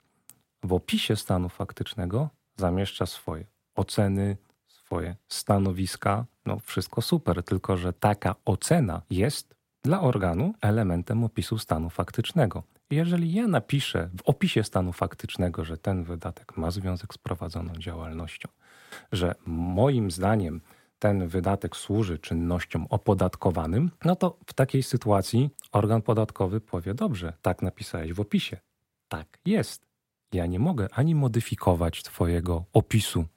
w opisie stanu faktycznego zamieszcza swoje oceny, swoje stanowiska. No wszystko super, tylko że taka ocena jest dla organu elementem opisu stanu faktycznego. Jeżeli ja napiszę w opisie stanu faktycznego, że ten wydatek ma związek z prowadzoną działalnością, że moim zdaniem, ten wydatek służy czynnościom opodatkowanym, no to w takiej sytuacji organ podatkowy powie dobrze, tak napisałeś w opisie. Tak jest. Ja nie mogę ani modyfikować twojego opisu